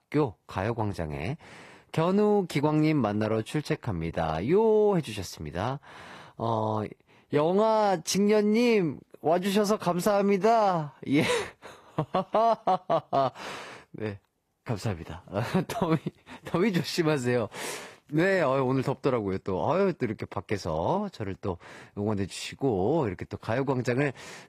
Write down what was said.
가요 광장에 견우 기광 님 만나러 출첵합니다. 요해 주셨습니다. 어, 영아 직녀 님와 주셔서 감사합니다. 예. 네. 감사합니다. 더위 더위 조심하세요. 네, 어휴, 오늘 덥더라고요. 또, 아유, 또 이렇게 밖에서 저를 또 응원해주시고, 이렇게 또 가요광장을